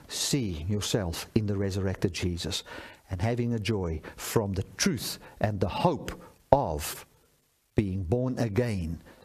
see yourself in the resurrected Jesus and having a joy from the truth and the hope of being born again